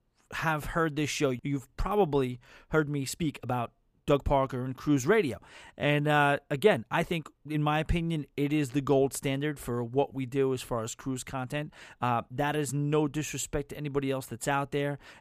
have heard this show, you've probably heard me speak about Doug Parker and Cruise Radio. And uh, again, I think in my opinion it is the gold standard for what we do as far as cruise content uh, that is no disrespect to anybody else that's out there